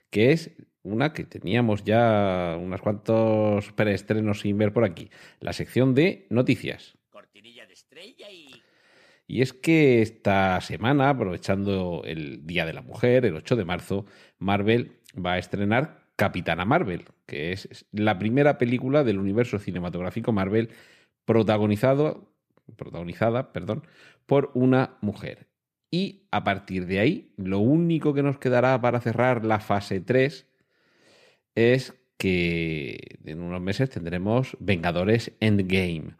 que es una que teníamos ya unos cuantos preestrenos sin ver por aquí, la sección de noticias. Cortinilla de estrella y... y es que esta semana, aprovechando el Día de la Mujer, el 8 de marzo, Marvel va a estrenar Capitana Marvel, que es la primera película del universo cinematográfico Marvel protagonizado, protagonizada perdón, por una mujer. Y a partir de ahí, lo único que nos quedará para cerrar la fase 3, es que en unos meses tendremos Vengadores Endgame.